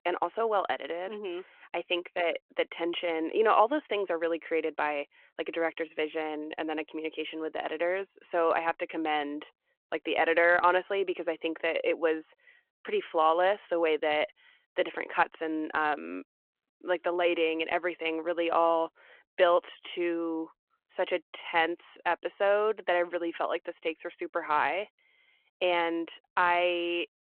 and also well edited. Mm-hmm. I think that the tension, you know, all those things are really created by like a director's vision and then a communication with the editors. So I have to commend like the editor, honestly, because I think that it was pretty flawless the way that the different cuts and um, like the lighting and everything really all built to such a tense episode that i really felt like the stakes were super high and i